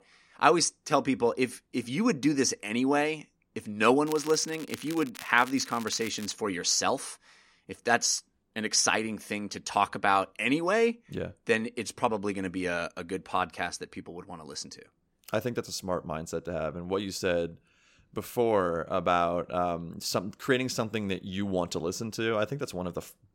I always tell people, if, if you would do this anyway, if no one was listening, if you would have these conversations for yourself, if that's an exciting thing to talk about anyway, yeah. then it's probably going to be a, a good podcast that people would want to listen to. I think that's a smart mindset to have. And what you said before about um, some, creating something that you want to listen to, I think that's one of the f-